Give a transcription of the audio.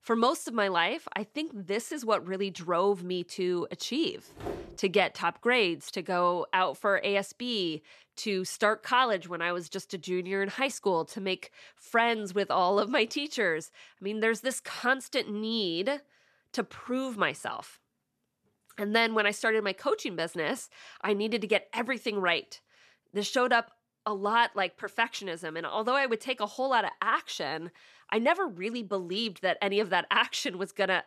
For most of my life, I think this is what really drove me to achieve to get top grades, to go out for ASB, to start college when I was just a junior in high school, to make friends with all of my teachers. I mean, there's this constant need. To prove myself. And then when I started my coaching business, I needed to get everything right. This showed up a lot like perfectionism. And although I would take a whole lot of action, I never really believed that any of that action was going to